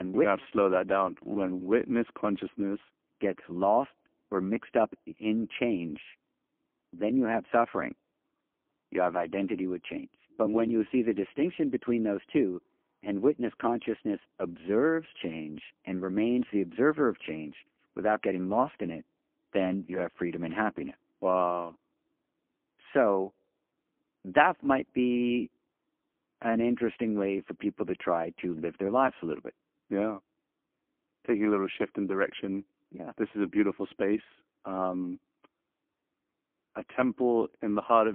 wit- we have to slow that down, when witness consciousness gets lost or mixed up in change, then you have suffering. You have identity with change. But when you see the distinction between those two and witness consciousness observes change and remains the observer of change, Without getting lost in it, then you have freedom and happiness. Wow. So that might be an interesting way for people to try to live their life a little bit. Yeah. Taking a little shift in direction. Yeah. This is a beautiful space. Um, a temple in the heart